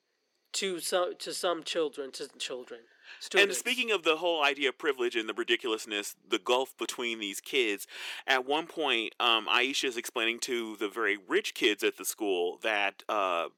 to some to some children to children. Students. And speaking of the whole idea of privilege and the ridiculousness, the gulf between these kids, at one point um Aisha's explaining to the very rich kids at the school that uh